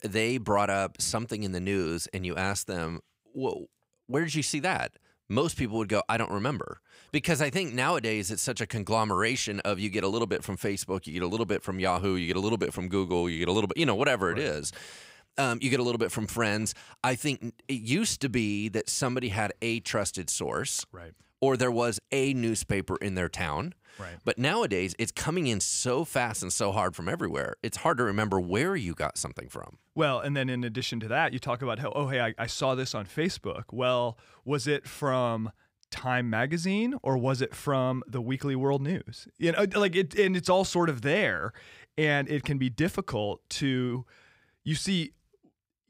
they brought up something in the news and you asked them, well, where did you see that? Most people would go, I don't remember. Because I think nowadays it's such a conglomeration of you get a little bit from Facebook, you get a little bit from Yahoo, you get a little bit from Google, you get a little bit, you know, whatever it right. is. Um, you get a little bit from friends. I think it used to be that somebody had a trusted source, right? Or there was a newspaper in their town, right? But nowadays, it's coming in so fast and so hard from everywhere. It's hard to remember where you got something from. Well, and then in addition to that, you talk about how oh hey I, I saw this on Facebook. Well, was it from Time Magazine or was it from the Weekly World News? You know, like it and it's all sort of there, and it can be difficult to you see.